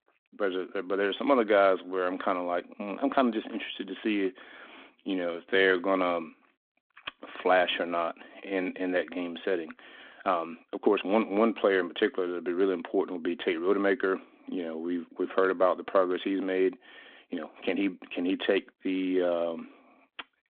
but there's, but there's some other guys where I'm kind of like I'm kind of just interested to see, you know, if they're going to flash or not in in that game setting um of course one one player in particular that'll be really important will be Tate Rudemaker. you know we've we've heard about the progress he's made you know can he can he take the um,